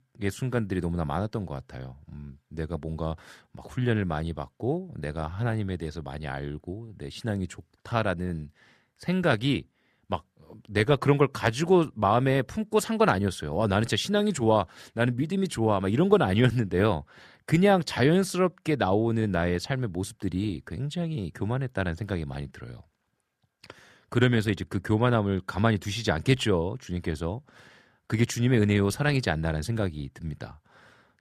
의 순간들이 너무나 많았던 것 같아요. 음, 내가 뭔가 막 훈련을 많이 받고, 내가 하나님에 대해서 많이 알고 내 신앙이 좋다라는 생각이 막 내가 그런 걸 가지고 마음에 품고 산건 아니었어요. 와, 나는 진짜 신앙이 좋아, 나는 믿음이 좋아, 막 이런 건 아니었는데요. 그냥 자연스럽게 나오는 나의 삶의 모습들이 굉장히 교만했다는 생각이 많이 들어요. 그러면서 이제 그 교만함을 가만히 두시지 않겠죠, 주님께서. 그게 주님의 은혜요, 사랑이지 않나라는 생각이 듭니다.